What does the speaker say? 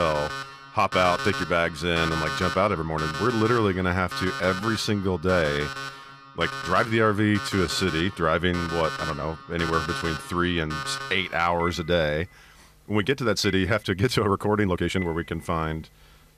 Hop out, take your bags in, and like jump out every morning. We're literally gonna have to every single day, like drive the RV to a city, driving what I don't know, anywhere between three and eight hours a day. When we get to that city, have to get to a recording location where we can find,